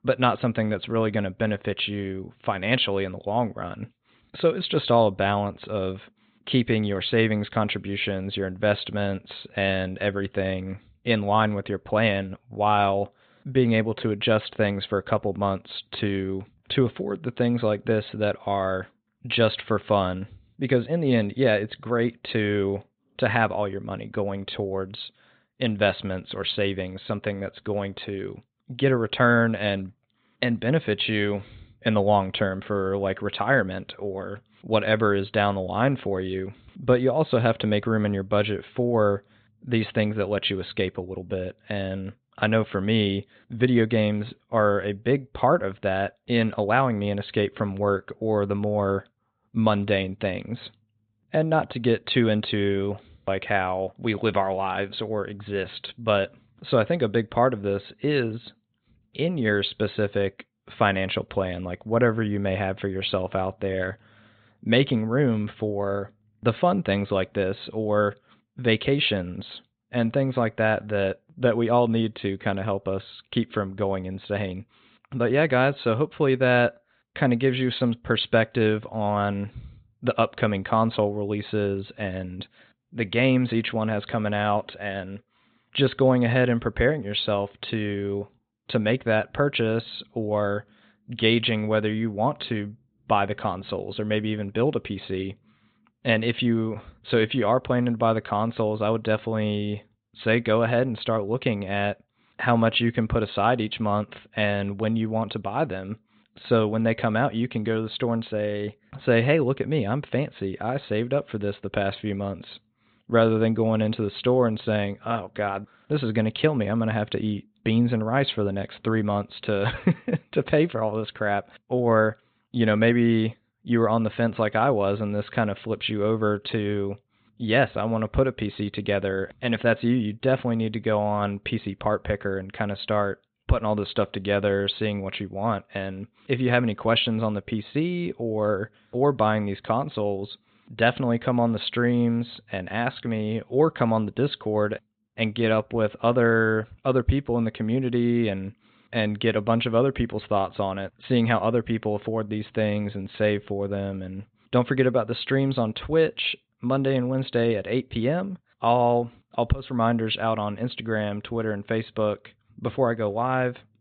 but not something that's really going to benefit you financially in the long run. So it's just all a balance of keeping your savings contributions, your investments and everything in line with your plan while being able to adjust things for a couple months to to afford the things like this that are just for fun. Because in the end, yeah, it's great to to have all your money going towards investments or savings, something that's going to get a return and And benefit you in the long term for like retirement or whatever is down the line for you. But you also have to make room in your budget for these things that let you escape a little bit. And I know for me, video games are a big part of that in allowing me an escape from work or the more mundane things. And not to get too into like how we live our lives or exist. But so I think a big part of this is in your specific financial plan like whatever you may have for yourself out there making room for the fun things like this or vacations and things like that that that we all need to kind of help us keep from going insane but yeah guys so hopefully that kind of gives you some perspective on the upcoming console releases and the games each one has coming out and just going ahead and preparing yourself to to make that purchase or gauging whether you want to buy the consoles or maybe even build a PC. And if you, so if you are planning to buy the consoles, I would definitely say go ahead and start looking at how much you can put aside each month and when you want to buy them. So when they come out, you can go to the store and say, say, Hey, look at me. I'm fancy. I saved up for this the past few months rather than going into the store and saying, Oh God, this is going to kill me. I'm going to have to eat beans and rice for the next 3 months to to pay for all this crap or you know maybe you were on the fence like I was and this kind of flips you over to yes I want to put a PC together and if that's you you definitely need to go on PC part picker and kind of start putting all this stuff together seeing what you want and if you have any questions on the PC or or buying these consoles definitely come on the streams and ask me or come on the discord and get up with other other people in the community and and get a bunch of other people's thoughts on it, seeing how other people afford these things and save for them. And don't forget about the streams on Twitch Monday and Wednesday at 8 p.m. I'll I'll post reminders out on Instagram, Twitter, and Facebook before I go live